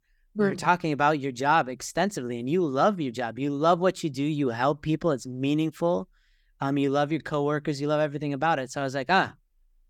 mm. we were talking about your job extensively. And you love your job. You love what you do. You help people. It's meaningful. Um, you love your coworkers. You love everything about it. So I was like, ah,